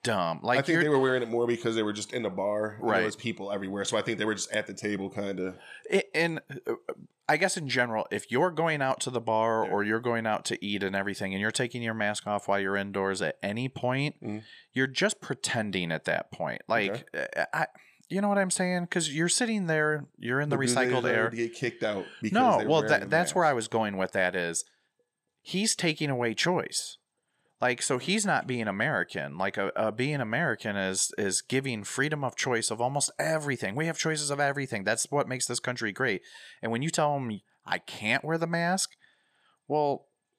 dumb. Like I think they were wearing it more because they were just in the bar. Right, there was people everywhere, so I think they were just at the table, kind of. And. and uh, I guess in general, if you're going out to the bar yeah. or you're going out to eat and everything, and you're taking your mask off while you're indoors at any point, mm-hmm. you're just pretending at that point. Like, okay. I, you know what I'm saying? Because you're sitting there, you're in the well, recycled air. To get kicked out. No, well, that, mask. that's where I was going with that is. He's taking away choice. Like so, he's not being American. Like a uh, uh, being American is is giving freedom of choice of almost everything. We have choices of everything. That's what makes this country great. And when you tell him I can't wear the mask, well,